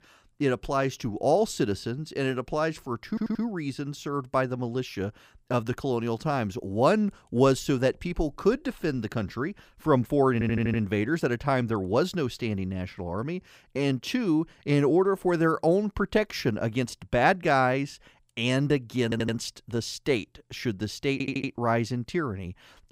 It applies to all citizens, and it applies for two reasons served by the militia of the colonial times. One was so that people could defend the country from foreign invaders at a time there was no standing national army, and two, in order for their own protection against bad guys. And against the state, should the state rise in tyranny.